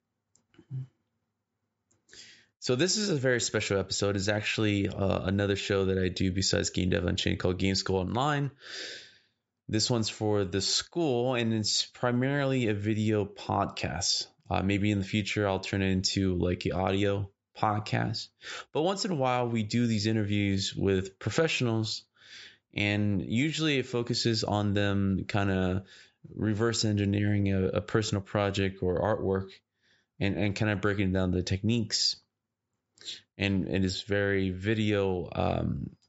So this is a very special episode. It's actually uh, another show that I do besides Game Dev Unchained called Game School Online. This one's for the school and it's primarily a video podcast. Uh, maybe in the future I'll turn it into like an audio podcast. But once in a while we do these interviews with professionals, and usually it focuses on them kind of reverse engineering a, a personal project or artwork and, and kind of breaking down the techniques. And it is very video um,